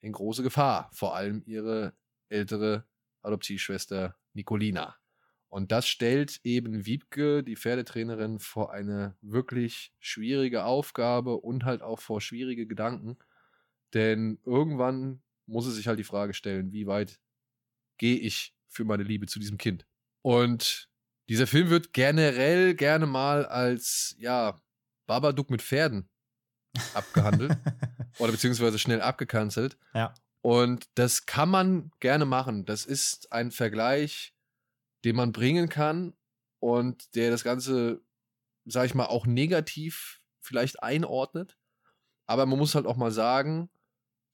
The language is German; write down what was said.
in große Gefahr. Vor allem ihre ältere Adoptivschwester Nicolina. Und das stellt eben Wiebke, die Pferdetrainerin, vor eine wirklich schwierige Aufgabe und halt auch vor schwierige Gedanken. Denn irgendwann muss es sich halt die Frage stellen, wie weit gehe ich für meine Liebe zu diesem Kind? Und dieser Film wird generell gerne mal als ja, Babaduck mit Pferden. abgehandelt oder beziehungsweise schnell abgekanzelt. Ja. Und das kann man gerne machen. Das ist ein Vergleich, den man bringen kann, und der das Ganze, sage ich mal, auch negativ vielleicht einordnet. Aber man muss halt auch mal sagen: